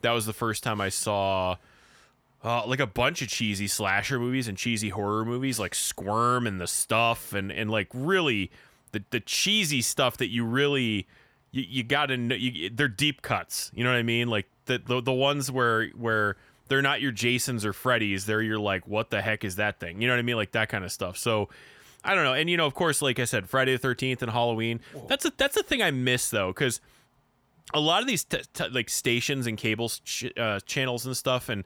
That was the first time I saw uh, like a bunch of cheesy slasher movies and cheesy horror movies, like Squirm and the stuff, and, and like really the the cheesy stuff that you really you, you got to they're deep cuts, you know what I mean? Like the, the the ones where where they're not your Jasons or Freddys, they're you're like what the heck is that thing? You know what I mean? Like that kind of stuff. So I don't know, and you know, of course, like I said, Friday the Thirteenth and Halloween. That's a that's the thing I miss though, because a lot of these t- t- like stations and cable ch- uh, channels and stuff and.